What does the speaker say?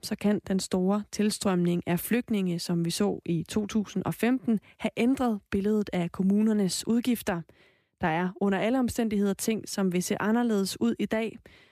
så kan den store tilstrømning af flygtninge, som vi så i 2015, have ændret billedet af kommunernes udgifter. Der er under alle omstændigheder ting, som vil se anderledes ud i dag.